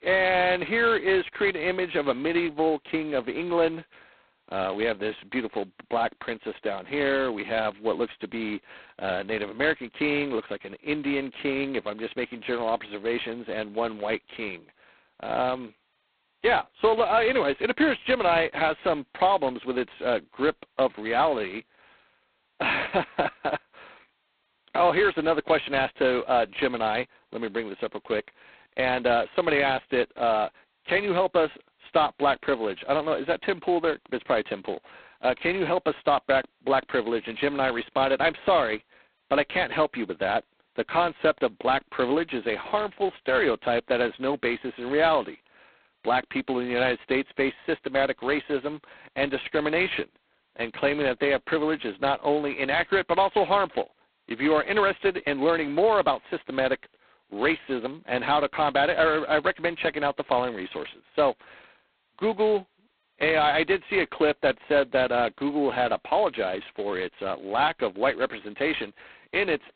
and here is create an image of a medieval king of england Uh, we have this beautiful black princess down here we have what looks to be a native american king looks like an indian king if i'm just making general observations and one white king Um, yeah so uh, anyways it appears gemini has some problems with its uh, grip of reality Oh, here's another question asked to Gemini. Uh, Let me bring this up real quick. And uh, somebody asked it uh, Can you help us stop black privilege? I don't know. Is that Tim Pool there? It's probably Tim Pool. Uh, Can you help us stop black privilege? And Gemini and responded I'm sorry, but I can't help you with that. The concept of black privilege is a harmful stereotype that has no basis in reality. Black people in the United States face systematic racism and discrimination. And claiming that they have privilege is not only inaccurate, but also harmful. If you are interested in learning more about systematic racism and how to combat it, I recommend checking out the following resources. So, Google AI. I did see a clip that said that uh, Google had apologized for its uh, lack of white representation in its